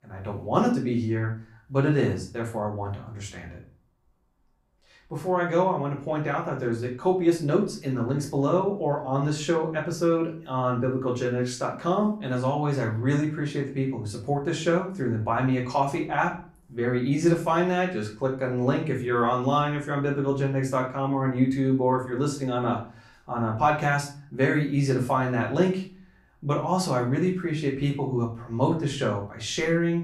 and I don't want it to be here. But it is, therefore, I want to understand it. Before I go, I want to point out that there's copious notes in the links below or on this show episode on biblicalgenetics.com. And as always, I really appreciate the people who support this show through the Buy Me a Coffee app. Very easy to find that. Just click on the link if you're online, if you're on biblicalgendex.com or on YouTube, or if you're listening on a, on a podcast. Very easy to find that link. But also, I really appreciate people who promote the show by sharing,